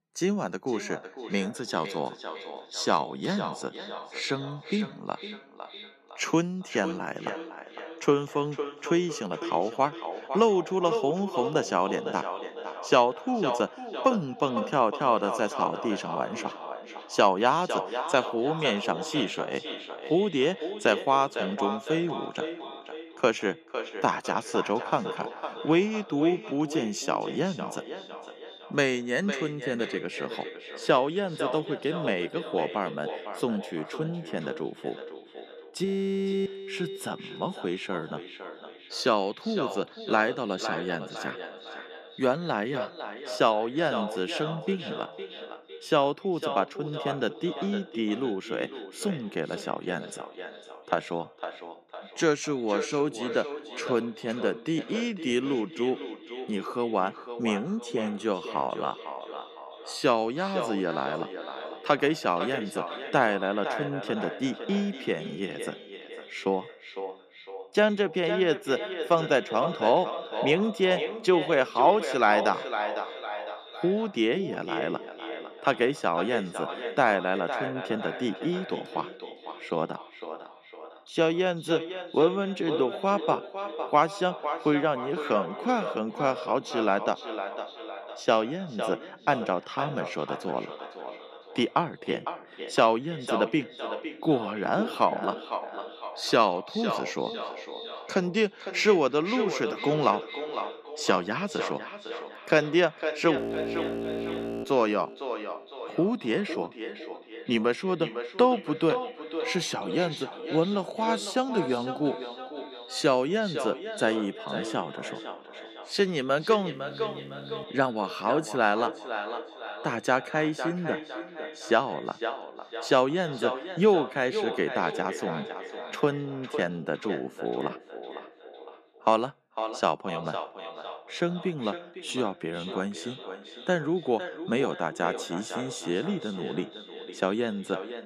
今晚的故事名字叫做《小燕子生病了》。春天来了，春风吹醒了桃花，露出了红红的小脸蛋儿。小兔子蹦蹦跳跳的在草地上玩耍，小鸭子在湖面上戏水，蝴蝶在花丛中飞舞着。可是大家四周看看，唯独不见小燕子。每年春天的这个时候，小燕子都会给每个伙伴们送去春天的祝福。今是怎么回事呢？小兔子来到了小燕子家。原来呀，小燕子生病了。小兔子把春天的第一滴露水送给了小燕子，它说：“这是我收集的春天的第一滴露珠，你喝完明天就好了。”小鸭子也来了，它给小燕子带来了春天的第一片叶子，说：“将这片叶子放在床头。”明天就会好起来的。蝴蝶也来了，它给小燕子带来了春天的第一朵花，说道：“小燕子，闻闻这朵花吧，花香会让你很快很快好起来的。”小燕子按照他们说的做了。第二天，小燕子的病果然好了。小兔子说：“肯定是我的露水的功劳。”小鸭子说：“肯定是我作用。”蝴蝶说：“你们说的都不对，是小燕子闻了花香的缘故。”小燕子在一旁笑着说：“是你们共让我好起来了。”大家开心的笑了。小燕子又开始给大家送春天的祝福了。好了，小朋友们。生病了需要别人关心，但如果没有大家齐心协力的努力，小燕子